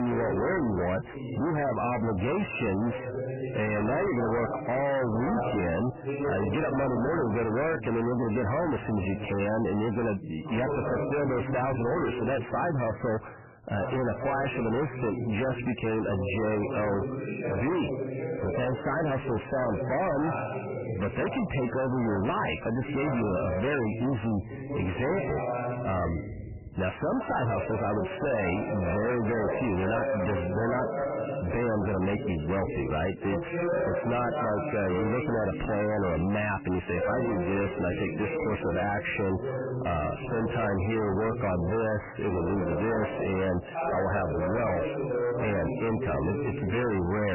you want, where you want. You have obligations, and now you're going to work all weekend. Uh, you get up Monday morning and go to work, and then you're going to get home as soon as you can. And you're going to you have to fulfill those thousand orders. So that side hustle, uh, in a flash of an instant, just became a J-O-B. Okay, side hustles sound fun, but they can take over your life. I just gave you a very easy example. Um, now, some side hustles, I would say, very, very few. They're not does they're not bam going to make you wealthy, right? It's it's not like uh, you're looking at a plan or a map, and you say, if I do this and I take this course of action, uh, spend time here, work on this, it will lead to this, and I will have wealth and income. It, it's very